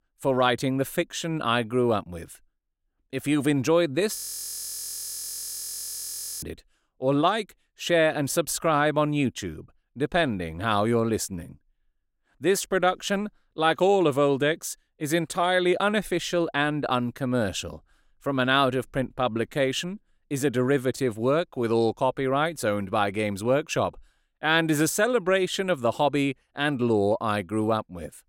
for writing the fiction I grew up with. If you've enjoyed this, found it, or like, share, and subscribe on YouTube, depending how you're listening. This production, like all of Oldex, is entirely unofficial and uncommercial, from an out-of-print publication, is a derivative work with all copyrights owned by Games Workshop, and is a celebration of the hobby and lore I grew up with.